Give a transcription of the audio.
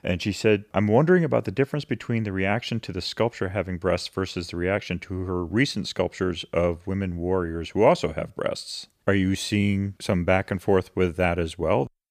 And she said, I'm wondering about the difference between the reaction to the sculpture having breasts versus the reaction to her recent sculptures of women warriors who also have breasts. Are you seeing some back and forth with that as well?